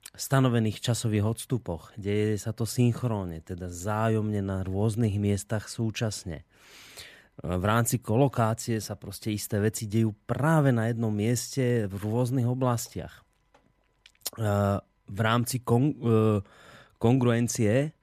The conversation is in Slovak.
stanovených časových odstupoch. Deje sa to synchrónne, teda zájomne na rôznych miestach súčasne. V rámci kolokácie sa proste isté veci dejú práve na jednom mieste v rôznych oblastiach. V rámci kongruencie